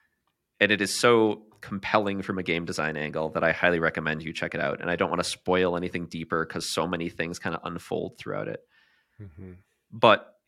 And it is so compelling from a game design angle that I highly recommend you check it out. And I don't want to spoil anything deeper because so many things kind of unfold throughout it. Mm-hmm. But